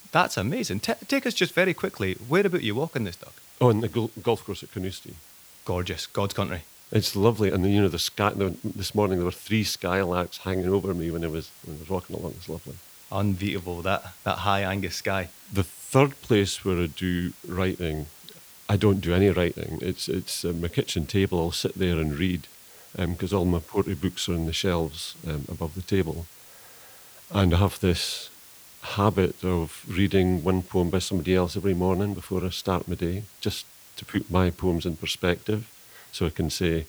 That's amazing. T- take us just very quickly, where about you walk oh, in this, Doug? Oh, on the g- golf course at Canoostee. Gorgeous. God's country. It's lovely. And then, you know, the sky, the, this morning there were three skylarks hanging over me when I was, was walking along. It's lovely. Unbeatable. That that high Angus sky. The third place where I do writing, I don't do any writing. It's it's uh, my kitchen table. I'll sit there and read because um, all my poetry books are on the shelves um, above the table. And I have this... Habit of reading one poem by somebody else every morning before I start my day, just to put my poems in perspective. So I can say,